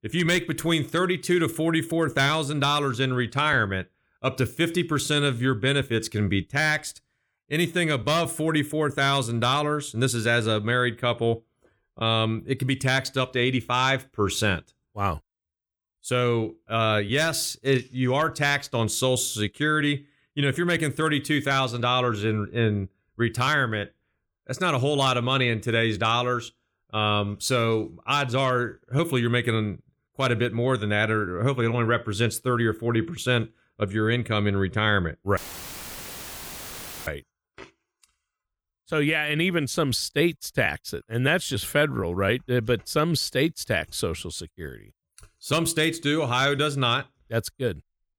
if you make between 32 to 44 thousand dollars in retirement up to 50% of your benefits can be taxed anything above $44000 and this is as a married couple um, it can be taxed up to 85% wow so uh, yes it, you are taxed on social security you know if you're making $32000 in, in retirement that's not a whole lot of money in today's dollars um, so odds are hopefully you're making quite a bit more than that or hopefully it only represents 30 or 40% of your income in retirement. Right. So, yeah. And even some states tax it. And that's just federal, right? But some states tax Social Security. Some states do. Ohio does not. That's good.